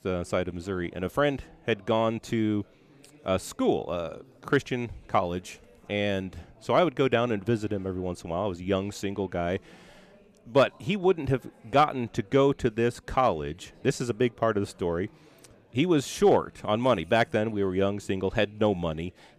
uh, side of Missouri. And a friend had gone to a school, a Christian college, and so I would go down and visit him every once in a while. I was a young single guy, but he wouldn't have gotten to go to this college. This is a big part of the story he was short on money back then we were young single had no money